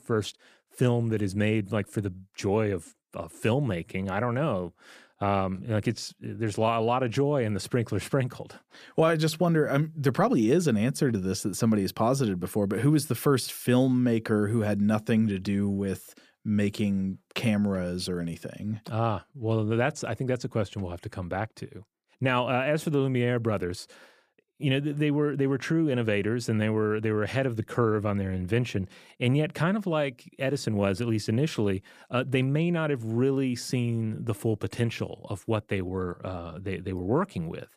first film that is made like for the joy of, of filmmaking? I don't know. Um, like it's there's a lot, a lot of joy in the sprinkler sprinkled. Well, I just wonder. I'm, there probably is an answer to this that somebody has posited before. But who was the first filmmaker who had nothing to do with making cameras or anything? Ah, uh, well, that's I think that's a question we'll have to come back to. Now, uh, as for the Lumiere brothers, you know they were they were true innovators, and they were they were ahead of the curve on their invention. And yet, kind of like Edison was at least initially, uh, they may not have really seen the full potential of what they were uh, they they were working with